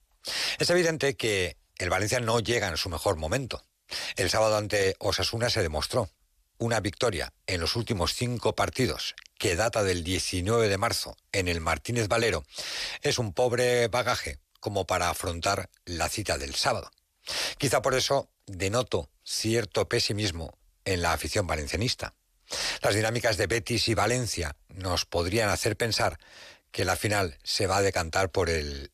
Es evidente que el Valencia no llega en su mejor momento. El sábado ante Osasuna se demostró. Una victoria en los últimos cinco partidos que data del 19 de marzo en el Martínez Valero es un pobre bagaje como para afrontar la cita del sábado. Quizá por eso denoto cierto pesimismo en la afición valencianista. Las dinámicas de Betis y Valencia nos podrían hacer pensar que la final se va a decantar por el